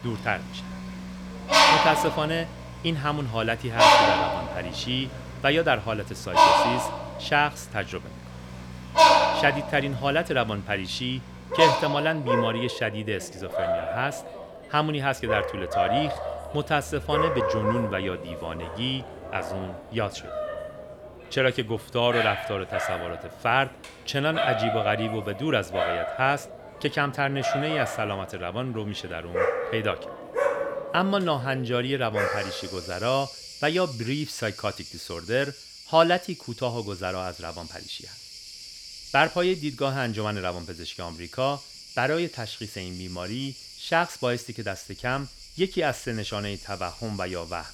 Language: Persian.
دورتر میشن متاسفانه این همون حالتی هست که در روان پریشی و یا در حالت سایکوسیس شخص تجربه میکنه شدیدترین حالت روان پریشی که احتمالا بیماری شدید اسکیزوفرنیا هست همونی هست که در طول تاریخ متاسفانه به جنون و یا دیوانگی از اون یاد شده چرا که گفتار و رفتار و تصورات فرد چنان عجیب و غریب و به دور از واقعیت هست که کمتر نشونه ای از سلامت روان رو میشه در اون پیدا کرد اما ناهنجاری روان پریشی گذرا و یا Brief سایکاتیک Disorder حالتی کوتاه و گذرا از روان پریشی بر برپای دیدگاه انجمن روان پزشک آمریکا برای تشخیص این بیماری شخص بایستی که دست کم یکی از سه نشانه توهم و یا